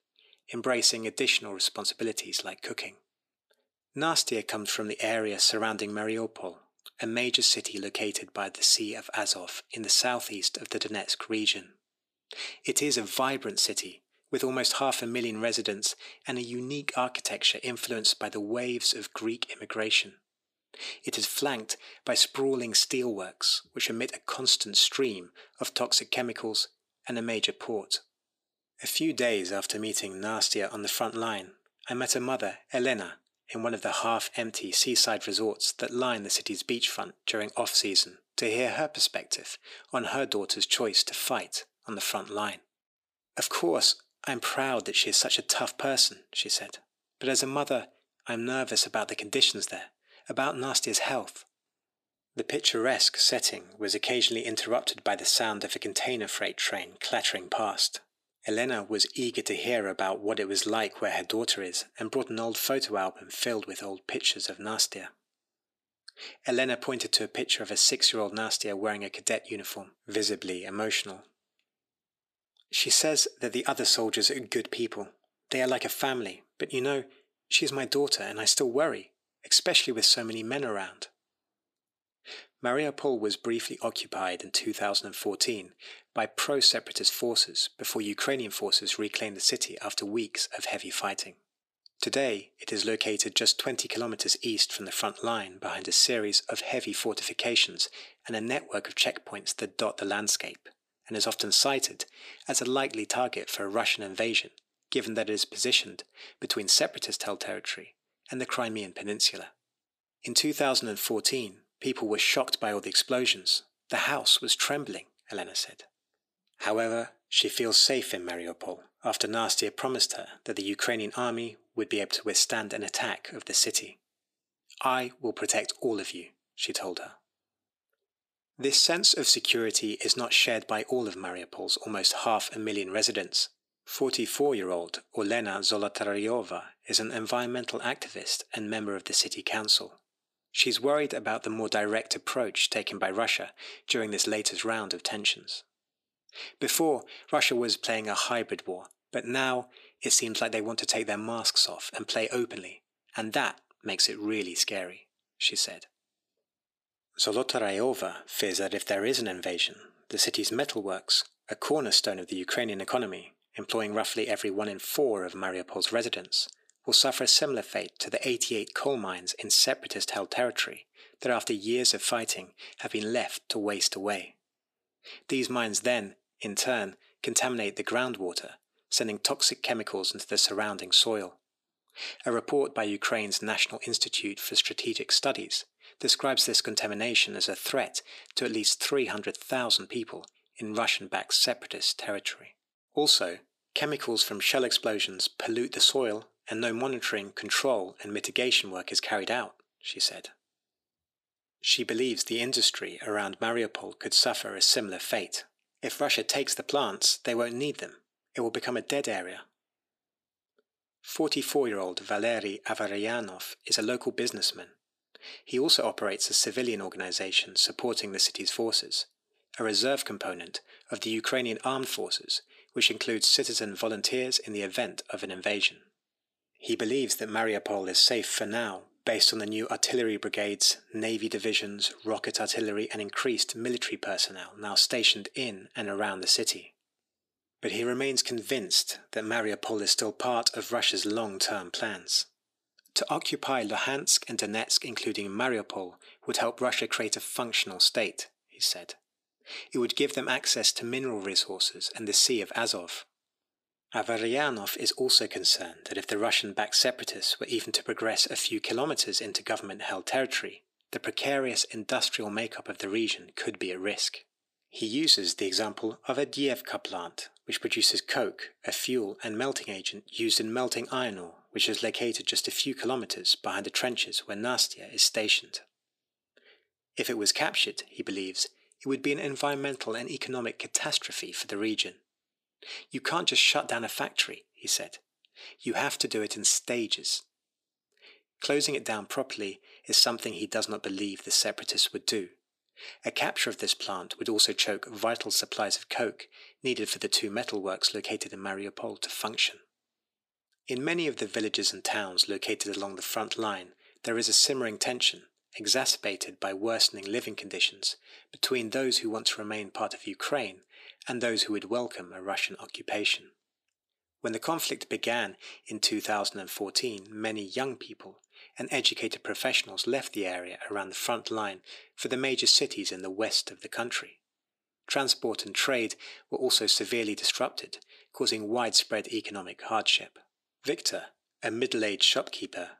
embracing additional responsibilities like cooking. Nastia comes from the area surrounding Mariupol, a major city located by the Sea of Azov in the southeast of the Donetsk region. It is a vibrant city with almost half a million residents and a unique architecture influenced by the waves of Greek immigration. It is flanked by sprawling steelworks which emit a constant stream of toxic chemicals and a major port. A few days after meeting Nastia on the front line, I met her mother, Elena in one of the half-empty seaside resorts that line the city's beachfront during off-season to hear her perspective on her daughter's choice to fight on the front line of course i'm proud that she is such a tough person she said but as a mother i'm nervous about the conditions there about nastia's health the picturesque setting was occasionally interrupted by the sound of a container freight train clattering past Elena was eager to hear about what it was like where her daughter is and brought an old photo album filled with old pictures of Nastia. Elena pointed to a picture of a six-year-old Nastia wearing a cadet uniform, visibly emotional. She says that the other soldiers are good people. They are like a family, but you know, she is my daughter and I still worry, especially with so many men around. Mariupol was briefly occupied in 2014 by pro separatist forces before Ukrainian forces reclaimed the city after weeks of heavy fighting. Today, it is located just 20 kilometers east from the front line behind a series of heavy fortifications and a network of checkpoints that dot the landscape, and is often cited as a likely target for a Russian invasion, given that it is positioned between separatist held territory and the Crimean Peninsula. In 2014, People were shocked by all the explosions. The house was trembling, Elena said. However, she feels safe in Mariupol after Nastya promised her that the Ukrainian army would be able to withstand an attack of the city. I will protect all of you, she told her. This sense of security is not shared by all of Mariupol's almost half a million residents. 44 year old Olena Zolotaryova is an environmental activist and member of the city council she's worried about the more direct approach taken by russia during this latest round of tensions before russia was playing a hybrid war but now it seems like they want to take their masks off and play openly and that makes it really scary she said zolotaryova fears that if there is an invasion the city's metalworks a cornerstone of the ukrainian economy employing roughly every one in four of mariupol's residents Will suffer a similar fate to the 88 coal mines in separatist held territory that, after years of fighting, have been left to waste away. These mines then, in turn, contaminate the groundwater, sending toxic chemicals into the surrounding soil. A report by Ukraine's National Institute for Strategic Studies describes this contamination as a threat to at least 300,000 people in Russian backed separatist territory. Also, chemicals from shell explosions pollute the soil and no monitoring control and mitigation work is carried out she said she believes the industry around mariupol could suffer a similar fate if russia takes the plants they won't need them it will become a dead area 44-year-old valery avaryanov is a local businessman he also operates a civilian organization supporting the city's forces a reserve component of the ukrainian armed forces which includes citizen volunteers in the event of an invasion he believes that Mariupol is safe for now, based on the new artillery brigades, navy divisions, rocket artillery, and increased military personnel now stationed in and around the city. But he remains convinced that Mariupol is still part of Russia's long term plans. To occupy Luhansk and Donetsk, including Mariupol, would help Russia create a functional state, he said. It would give them access to mineral resources and the Sea of Azov. Avaryanov is also concerned that if the Russian-backed separatists were even to progress a few kilometers into government-held territory, the precarious industrial makeup of the region could be at risk. He uses the example of a Dievka plant, which produces coke, a fuel and melting agent used in melting iron ore, which is located just a few kilometres behind the trenches where Nastya is stationed. If it was captured, he believes, it would be an environmental and economic catastrophe for the region you can't just shut down a factory he said you have to do it in stages closing it down properly is something he does not believe the separatists would do a capture of this plant would also choke vital supplies of coke needed for the two metalworks located in mariupol to function in many of the villages and towns located along the front line there is a simmering tension exacerbated by worsening living conditions between those who want to remain part of ukraine and those who would welcome a russian occupation when the conflict began in 2014 many young people and educated professionals left the area around the front line for the major cities in the west of the country transport and trade were also severely disrupted causing widespread economic hardship victor a middle-aged shopkeeper